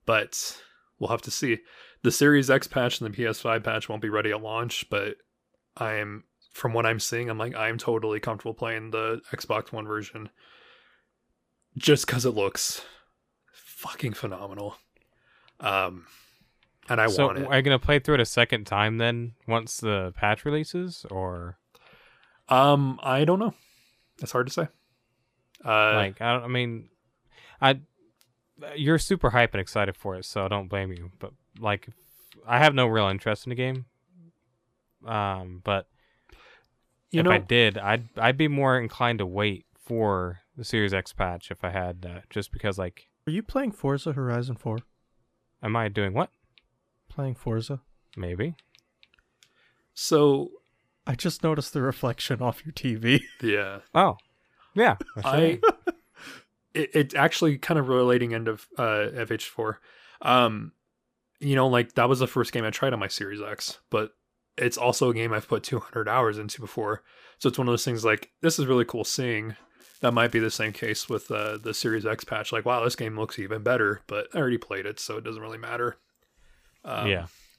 but we'll have to see. The Series X patch and the PS5 patch won't be ready at launch. But I'm from what I'm seeing, I'm like I'm totally comfortable playing the Xbox One version, just because it looks fucking phenomenal. Um, and I so want it. So I' gonna play through it a second time then, once the patch releases, or. Um, I don't know. That's hard to say. Uh, like, I, don't, I mean, I you're super hype and excited for it, so I don't blame you. But like, I have no real interest in the game. Um, but you if know, if I did, I'd I'd be more inclined to wait for the Series X patch if I had uh, just because like. Are you playing Forza Horizon four? Am I doing what? Playing Forza? Maybe. So. I just noticed the reflection off your TV. Yeah. Oh. Yeah. I, I it's it actually kind of relating end of uh FH4. Um you know like that was the first game I tried on my Series X, but it's also a game I've put 200 hours into before. So it's one of those things like this is really cool seeing that might be the same case with uh, the Series X patch like wow this game looks even better, but I already played it so it doesn't really matter. Um, yeah.